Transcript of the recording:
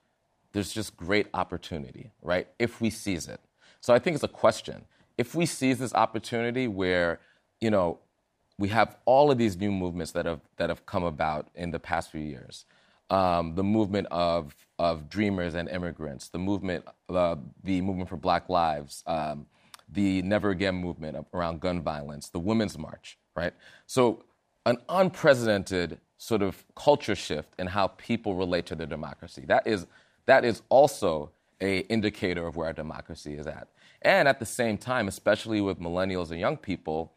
there's just great opportunity, right, if we seize it. So I think it's a question. If we seize this opportunity where, you know, we have all of these new movements that have, that have come about in the past few years, um, the movement of, of dreamers and immigrants, the movement, uh, the movement for black lives, um, the never again movement around gun violence, the Women's March, right? So- an unprecedented sort of culture shift in how people relate to their democracy. That is, that is also an indicator of where our democracy is at. And at the same time, especially with millennials and young people,